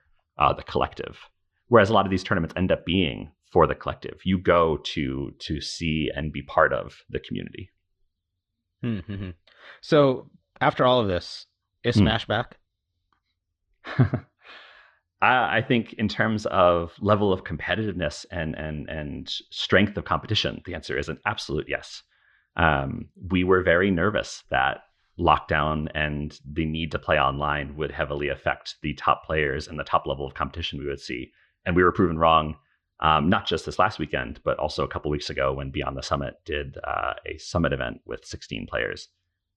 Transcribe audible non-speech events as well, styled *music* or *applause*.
uh, the collective whereas a lot of these tournaments end up being for the collective you go to to see and be part of the community mm-hmm. so after all of this is smashback mm-hmm. *laughs* I think, in terms of level of competitiveness and, and, and strength of competition, the answer is an absolute yes. Um, we were very nervous that lockdown and the need to play online would heavily affect the top players and the top level of competition we would see. And we were proven wrong, um, not just this last weekend, but also a couple of weeks ago when Beyond the Summit did uh, a summit event with 16 players.